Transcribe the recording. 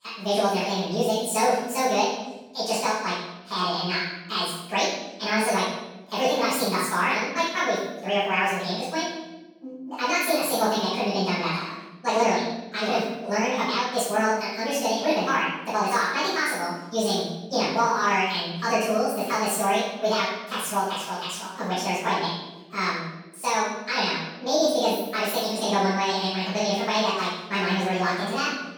visuals and everything and the music. It's so so good. It just felt like padded and not as great. And honestly, like everything that I've seen thus far, and I'm like probably three or four hours into the game at this point, I've not seen a single thing that couldn't have been done without dialogue. Like literally, I yeah. could have learned about this world and understood it. It would have been hard to pull this off, but I think possible using, you know, wall art and other tools to tell this story without. Text scroll, text scroll, text scroll. Of which there is quite a bit. Um, so I don't know. Maybe it's because I was thinking it was going to go one way, and it went a completely different way. That like my mind was already locked into that.